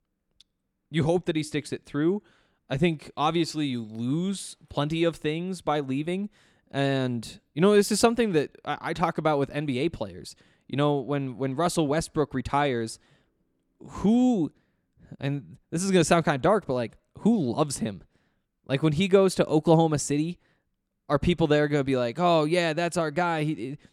you hope that he sticks it through i think obviously you lose plenty of things by leaving and you know this is something that i talk about with nba players you know when, when russell westbrook retires who and this is going to sound kind of dark but like who loves him like when he goes to oklahoma city are people there going to be like oh yeah that's our guy he,